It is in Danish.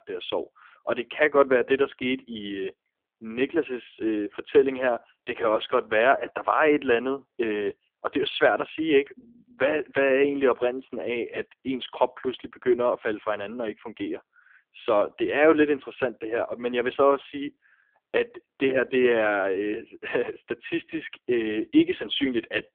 af sorg. Og det kan godt være det der skete i Niklas's fortælling her. Det kan også godt være at der var et eller andet, og det er jo svært at sige, ikke? Hvad er egentlig oprindelsen af at ens krop pludselig begynder at falde fra hinanden og ikke fungerer? Så det er jo lidt interessant det her, men jeg vil så også sige at det her det er øh, statistisk øh, ikke sandsynligt, at